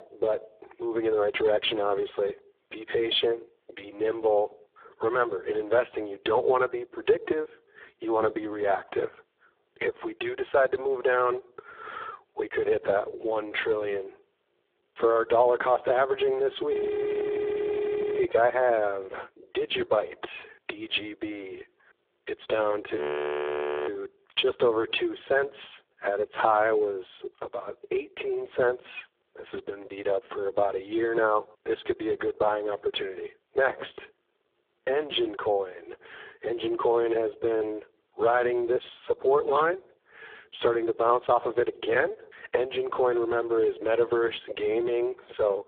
but moving in the right direction obviously be patient be nimble remember in investing you don't want to be predictive you want to be reactive if we do decide to move down we could hit that 1 trillion for our dollar cost averaging this week i have digibyte dgb it's down to just over 2 cents at its high it was about 18 cents this has been beat up for about a year now. This could be a good buying opportunity. Next, Engine Coin. Engine Coin has been riding this support line, starting to bounce off of it again. Engine Coin, remember, is metaverse gaming. So